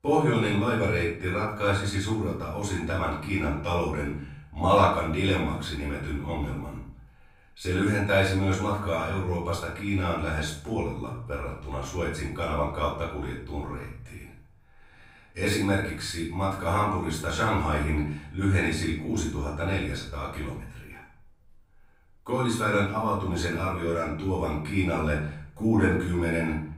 Pohjoinen laivareitti ratkaisisi suurelta osin tämän Kiinan talouden Malakan dilemmaksi nimetyn ongelman. Se lyhentäisi myös matkaa Euroopasta Kiinaan lähes puolella verrattuna Suetsin kanavan kautta kuljettuun reittiin. Esimerkiksi matka Hampurista Shanghaihin lyhenisi 6400 kilometriä. Koillisväylän avautumisen arvioidaan tuovan Kiinalle